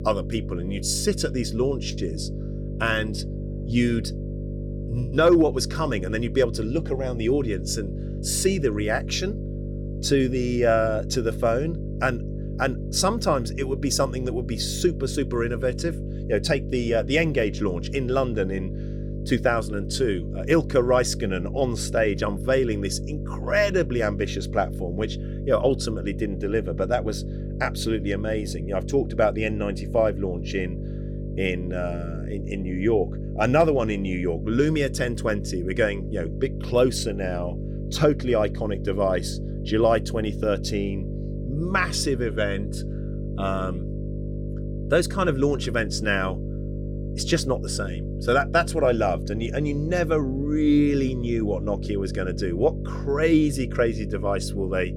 other people, and you'd sit at these launches, and you'd know what was coming, and then you'd be able to look around the audience and see the reaction to the uh, to the phone, and and sometimes it would be something that would be super super innovative. You know, take the uh, the Engage launch in London in. 2002 uh, Ilka Raiskinen on stage unveiling this incredibly ambitious platform which you know ultimately didn't deliver but that was absolutely amazing you know, I've talked about the N95 launch in in, uh, in in New York another one in New York Lumia 1020 we're going you know a bit closer now totally iconic device July 2013 massive event um, those kind of launch events now it's just not the same. So that—that's what I loved, and you, and you never really knew what Nokia was going to do. What crazy, crazy device will they